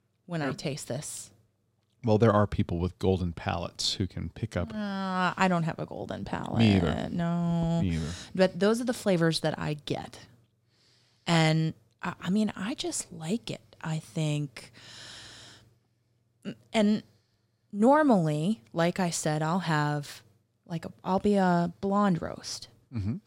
when yeah. i taste this well there are people with golden palettes who can pick up uh, i don't have a golden palette Me either. no Me either. but those are the flavors that i get and I, I mean i just like it i think and normally like i said i'll have like a, i'll be a blonde roast mm-hmm.